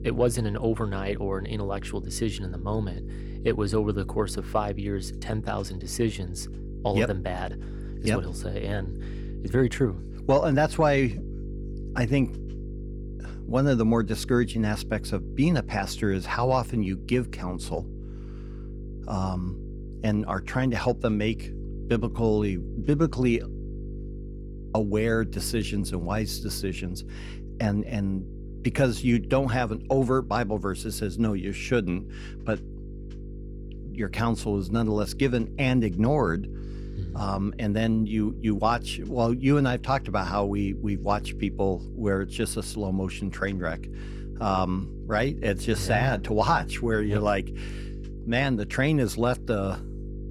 It wasn't an overnight or an intellectual decision in the moment. It was over the course of five years, ten thousand decisions, all yep. of them bad, is yep. what he'll say, and it's very true. Well, and that's why I think one of the more discouraging aspects of being a pastor is how often you give counsel um, and are trying to help them make biblically biblically aware decisions and wise decisions, and and. Because you don't have an overt Bible verse that says, no, you shouldn't, but your counsel is nonetheless given and ignored. Mm-hmm. Um, and then you you watch, well, you and I've talked about how we, we've watched people where it's just a slow motion train wreck, um, right? It's just yeah. sad to watch where you're yep. like, man, the train has left the